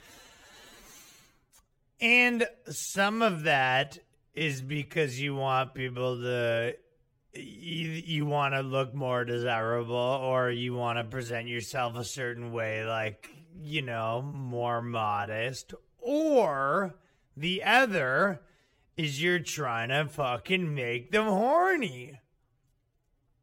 And some of that is because you want people to. You, you want to look more desirable, or you want to present yourself a certain way, like, you know, more modest. Or the other is you're trying to fucking make them horny.